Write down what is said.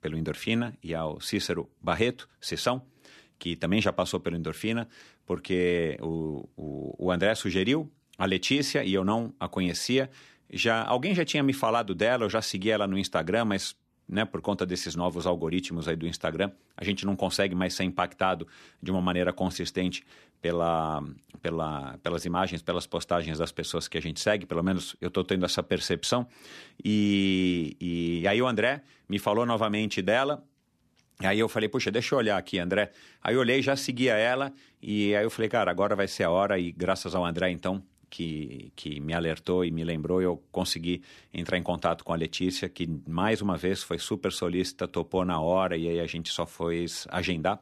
pelo Endorfina, e ao Cícero Barreto Sessão, que também já passou pelo Endorfina, porque o, o, o André sugeriu a Letícia e eu não a conhecia Já alguém já tinha me falado dela eu já segui ela no Instagram, mas né, por conta desses novos algoritmos aí do instagram a gente não consegue mais ser impactado de uma maneira consistente pela, pela pelas imagens pelas postagens das pessoas que a gente segue pelo menos eu estou tendo essa percepção e, e, e aí o André me falou novamente dela e aí eu falei puxa deixa eu olhar aqui andré aí eu olhei já seguia ela e aí eu falei cara agora vai ser a hora e graças ao andré então que, que me alertou e me lembrou eu consegui entrar em contato com a Letícia que mais uma vez foi super solícita, topou na hora e aí a gente só foi agendar